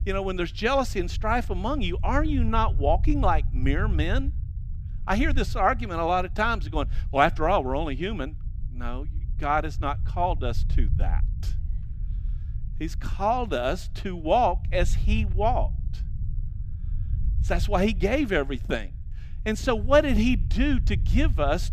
You know, when there's jealousy and strife among you, are you not walking like mere men? I hear this argument a lot of times going, Well, after all, we're only human. No, God has not called us to that. He's called us to walk as he walked. So that's why he gave everything. And so, what did he do to give us